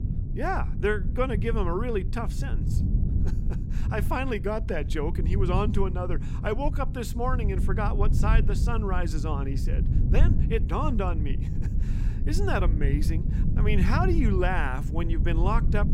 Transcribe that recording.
Yeah, they're gonna give him a really tough sentence. I finally got that joke and he was on to another. I woke up this morning and forgot what side the sun rises on, he said. Then it dawned on me. Isn't that amazing? I mean, how do you laugh when you've been locked up